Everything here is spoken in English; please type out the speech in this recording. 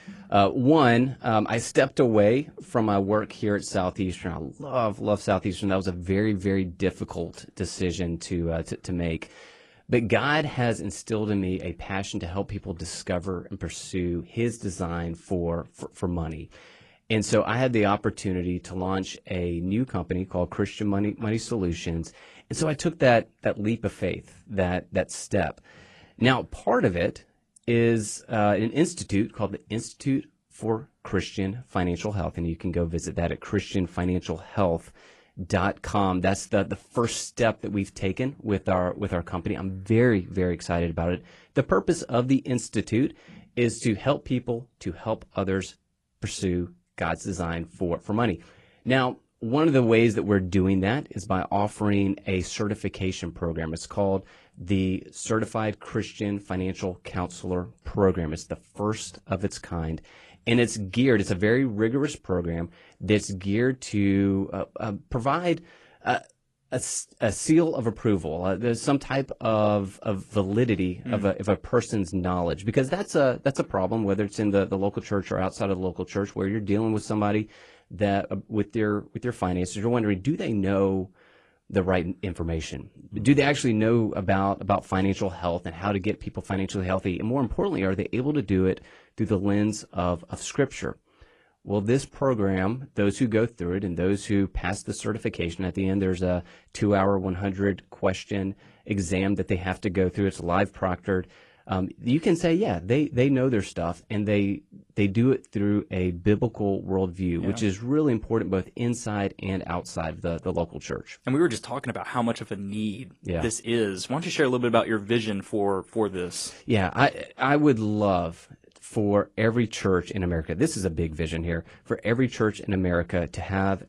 Uh, one. Um, I stepped away from my work here at Southeastern. I love, love Southeastern. That was a very, very difficult decision to uh, t- to make, but God has instilled in me a passion to help people discover and pursue His design for, for for money, and so I had the opportunity to launch a new company called Christian Money Money Solutions, and so I took that that leap of faith, that that step. Now, part of it is uh, an institute called the institute for christian financial health and you can go visit that at christianfinancialhealth.com that's the, the first step that we've taken with our with our company i'm very very excited about it the purpose of the institute is to help people to help others pursue god's design for for money now one of the ways that we're doing that is by offering a certification program. It's called the Certified Christian Financial Counselor Program. It's the first of its kind. And it's geared, it's a very rigorous program that's geared to uh, uh, provide. Uh, a, a seal of approval, uh, there's some type of, of validity mm. of, a, of a person's knowledge. Because that's a, that's a problem, whether it's in the, the local church or outside of the local church, where you're dealing with somebody that, uh, with, their, with their finances. You're wondering do they know the right information? Mm. Do they actually know about, about financial health and how to get people financially healthy? And more importantly, are they able to do it through the lens of, of Scripture? Well, this program, those who go through it, and those who pass the certification at the end, there's a two-hour, 100-question exam that they have to go through. It's live proctored. Um, you can say, "Yeah, they they know their stuff, and they they do it through a biblical worldview, yeah. which is really important both inside and outside the, the local church." And we were just talking about how much of a need yeah. this is. Why don't you share a little bit about your vision for for this? Yeah, I I would love. For every church in America, this is a big vision here for every church in America to have